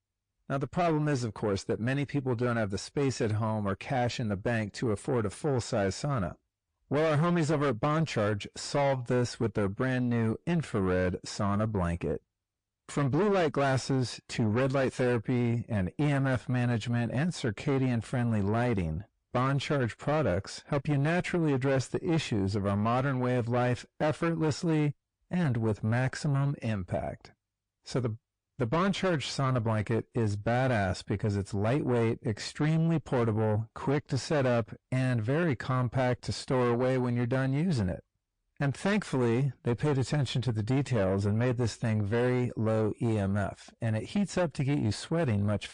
Now, the problem is, of course, that many people don't have the space at home or cash in the bank to afford a full size sauna. Well, our homies over at Bond Charge solved this with their brand new infrared sauna blanket. From blue light glasses to red light therapy and EMF management and circadian friendly lighting, Bond Charge products help you naturally address the issues of our modern way of life effortlessly and with maximum impact. So, the, the Bond Charge sauna blanket is badass because it's lightweight, extremely portable, quick to set up, and very compact to store away when you're done using it. And thankfully, they paid attention to the details and made this thing very low EMF. And it heats up to get you sweating much